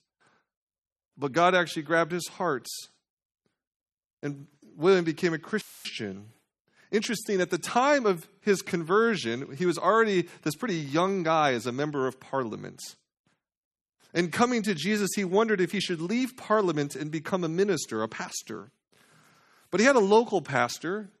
but God actually grabbed his heart and William became a Christian. Interesting, at the time of his conversion, he was already this pretty young guy as a member of parliament. And coming to Jesus, he wondered if he should leave parliament and become a minister, a pastor. But he had a local pastor.